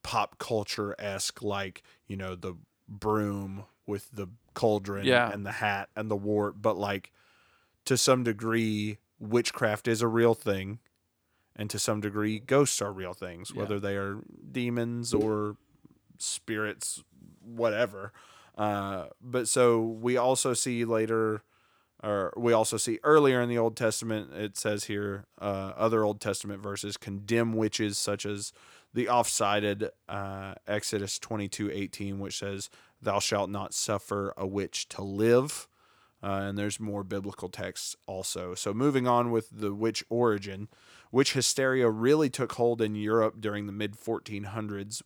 pop culture-esque like you know the broom with the cauldron yeah. and the hat and the wart but like to some degree witchcraft is a real thing and to some degree ghosts are real things whether yeah. they are demons or spirits whatever uh, but so we also see later or We also see earlier in the Old Testament, it says here, uh, other Old Testament verses condemn witches, such as the offsided uh, Exodus 22 18, which says, Thou shalt not suffer a witch to live. Uh, and there's more biblical texts also. So, moving on with the witch origin, witch hysteria really took hold in Europe during the mid 1400s